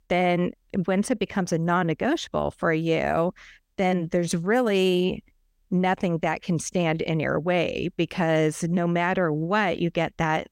then once it becomes a non negotiable for you, then there's really nothing that can stand in your way because no matter what you get that